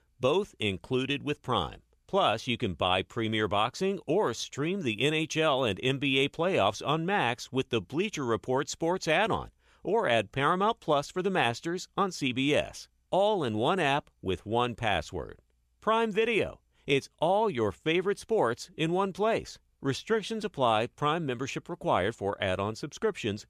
both included with Prime. Plus you can buy Premier Boxing or stream the NHL and NBA playoffs on Max with the Bleacher Report Sports add-on or add Paramount Plus for the Masters on CBS all in one app with one password prime video it's all your favorite sports in one place restrictions apply prime membership required for add-on subscriptions